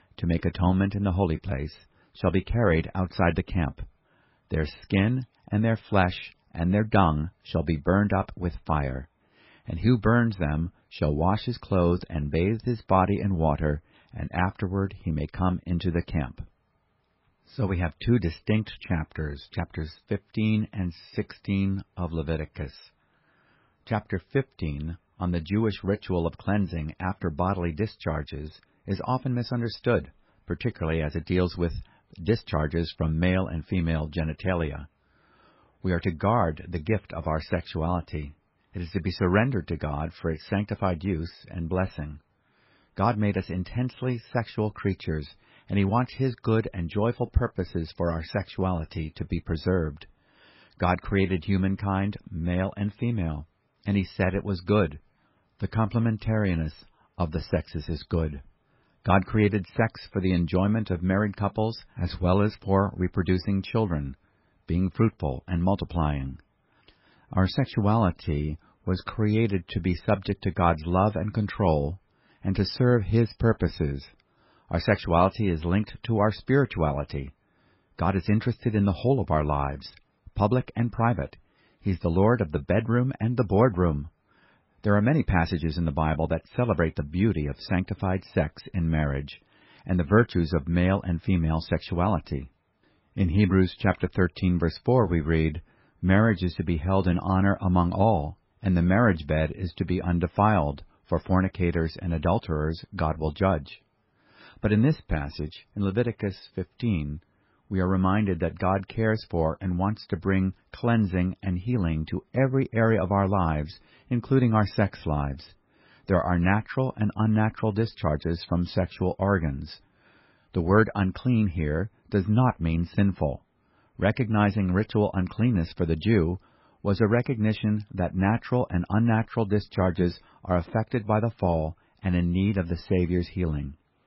to make atonement in the holy place, shall be carried outside the camp. Their skin, and their flesh, and their dung shall be burned up with fire. And who burns them shall wash his clothes, and bathe his body in water, and afterward he may come into the camp. So we have two distinct chapters, chapters fifteen and sixteen of Leviticus. Chapter fifteen, on the Jewish ritual of cleansing after bodily discharges, is often misunderstood, particularly as it deals with discharges from male and female genitalia. We are to guard the gift of our sexuality, it is to be surrendered to God for its sanctified use and blessing. God made us intensely sexual creatures, and He wants His good and joyful purposes for our sexuality to be preserved. God created humankind, male and female, and He said it was good. The complementariness of the sexes is good. God created sex for the enjoyment of married couples as well as for reproducing children, being fruitful and multiplying. Our sexuality was created to be subject to God's love and control and to serve his purposes our sexuality is linked to our spirituality god is interested in the whole of our lives public and private he's the lord of the bedroom and the boardroom there are many passages in the bible that celebrate the beauty of sanctified sex in marriage and the virtues of male and female sexuality in hebrews chapter 13 verse 4 we read marriage is to be held in honor among all and the marriage bed is to be undefiled for fornicators and adulterers, God will judge. But in this passage, in Leviticus 15, we are reminded that God cares for and wants to bring cleansing and healing to every area of our lives, including our sex lives. There are natural and unnatural discharges from sexual organs. The word unclean here does not mean sinful. Recognizing ritual uncleanness for the Jew was a recognition that natural and unnatural discharges are affected by the fall and in need of the savior's healing